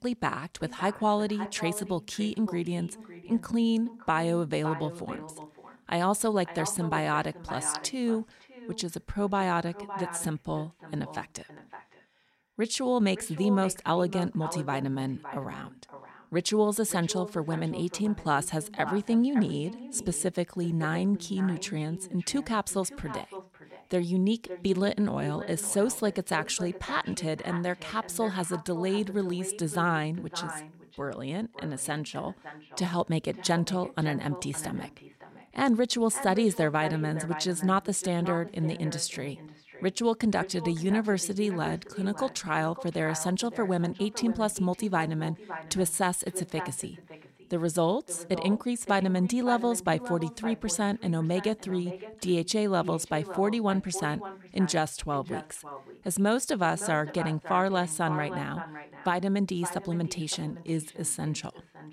backed with high quality, traceable key ingredients in clean, bioavailable forms. I also like their Symbiotic Plus 2, which is a probiotic that's simple and effective. Ritual makes the most elegant multivitamin around. Ritual's Essential for Women 18 Plus has everything you need, specifically nine key nutrients, in two capsules per day. Their unique beadlet and oil is so slick it's actually patented, and their capsule has a delayed release design, which is brilliant and essential to help make it gentle on an empty stomach. And Ritual studies their vitamins, which is not the standard in the industry. Ritual conducted a university led clinical trial for their Essential for Women 18 Plus multivitamin to assess its efficacy. The results it increased vitamin D levels by 43% and omega 3 DHA levels by 41% in just 12 weeks. As most of us are getting far less sun right now, vitamin D supplementation is essential.